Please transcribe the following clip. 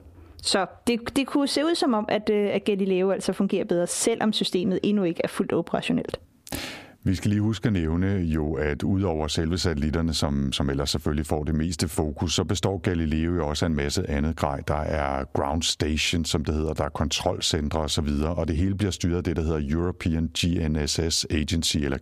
Så det, det kunne se ud som om, at, at Galileo altså fungerer bedre, selvom systemet endnu ikke er fuldt operationelt. Vi skal lige huske at nævne jo, at udover selve satellitterne, som, som ellers selvfølgelig får det meste fokus, så består Galileo jo også af en masse andet grej. Der er ground Station som det hedder, der er kontrolcentre osv., og, og det hele bliver styret af det, der hedder European GNSS Agency, eller